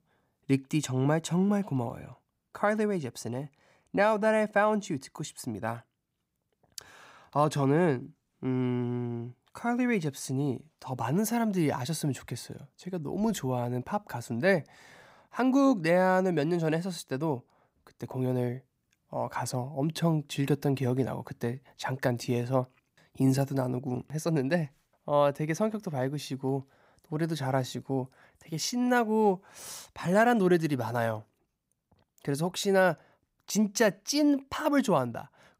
릭디 정말 정말 고마워요. 카일리 웨이지 엡슨의 'Now That I Found You' 듣고 싶습니다. 아 저는 음. 칼리웨이 잽슨이 더 많은 사람들이 아셨으면 좋겠어요 제가 너무 좋아하는 팝 가수인데 한국 내한을 몇년 전에 했었을 때도 그때 공연을 어 가서 엄청 즐겼던 기억이 나고 그때 잠깐 뒤에서 인사도 나누고 했었는데 어 되게 성격도 밝으시고 노래도 잘하시고 되게 신나고 발랄한 노래들이 많아요 그래서 혹시나 진짜 찐 팝을 좋아한다